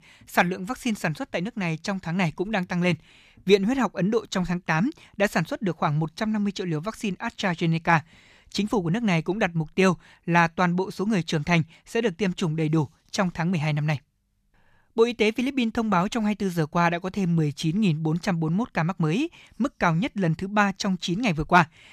Sản lượng vaccine sản xuất tại nước này trong tháng này cũng đang tăng lên. Viện huyết học Ấn Độ trong tháng 8 đã sản xuất được khoảng 150 triệu liều vaccine AstraZeneca. Chính phủ của nước này cũng đặt mục tiêu là toàn bộ số người trưởng thành sẽ được tiêm chủng đầy đủ trong tháng 12 năm nay. Bộ Y tế Philippines thông báo trong 24 giờ qua đã có thêm 19.441 ca mắc mới, mức cao nhất lần thứ ba trong 9 ngày vừa qua.